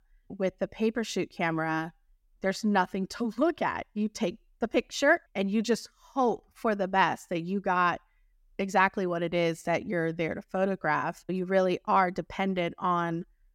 With the paper shoot camera, there's nothing to look at. You take the picture and you just hope for the best that you got exactly what it is that you're there to photograph. You really are dependent on